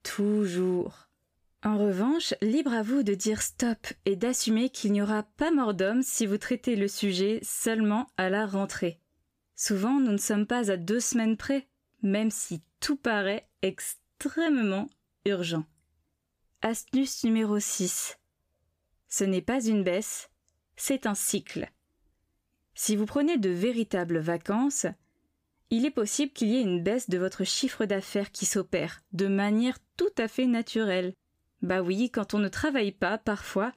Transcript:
toujours. En revanche, libre à vous de dire stop et d'assumer qu'il n'y aura pas mort d'homme si vous traitez le sujet seulement à la rentrée. Souvent, nous ne sommes pas à deux semaines près, même si tout paraît extrêmement urgent. Astnus numéro 6 Ce n'est pas une baisse, c'est un cycle. Si vous prenez de véritables vacances, il est possible qu'il y ait une baisse de votre chiffre d'affaires qui s'opère de manière tout à fait naturelle. Bah oui, quand on ne travaille pas, parfois,